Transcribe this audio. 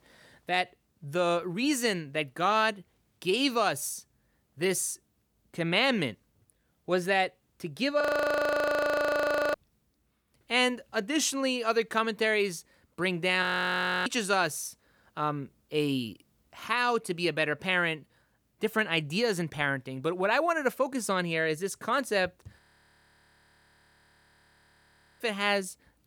that the reason that God gave us this commandment was that to give us and additionally, other commentaries bring down teaches us. Um, a how to be a better parent, different ideas in parenting. But what I wanted to focus on here is this concept it has